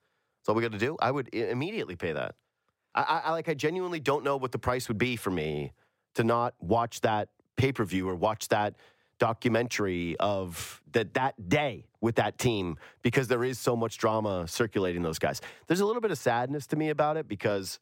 all we got to do i would I- immediately pay that I, I i like i genuinely don't know what the price would be for me to not watch that Pay-per-view or watch that documentary of the, that day with that team because there is so much drama circulating those guys. There's a little bit of sadness to me about it because